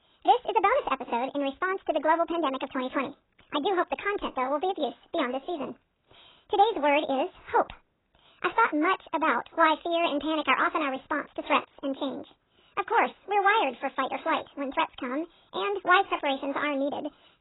This is a bonus episode in response to the global pandemic of 2020. I do hope the content, though, will be of use beyond this season. Today's word is hope. I've thought much about why fear and panic are often our response to threats and change. Of course, we're wired for fight or flight when threats come and wise preparations are needed,